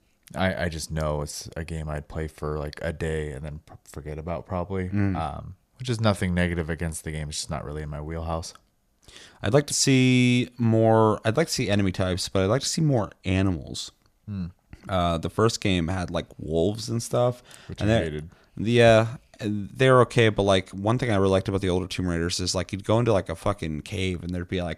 I, I just know it's a game I'd play for like a day and then forget about probably. Mm. Um, which is nothing negative against the game. It's just not really in my wheelhouse. I'd like to see more I'd like to see enemy types, but I'd like to see more animals. Hmm. Uh the first game had like wolves and stuff. Which I Yeah. They're okay, but like one thing I really liked about the older Tomb Raiders is like you'd go into like a fucking cave and there'd be